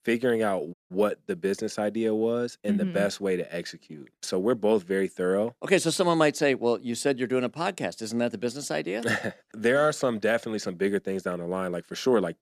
Figuring out what the business idea was and mm-hmm. the best way to execute. So we're both very thorough. Okay, so someone might say, Well, you said you're doing a podcast. Isn't that the business idea? there are some definitely some bigger things down the line, like for sure, like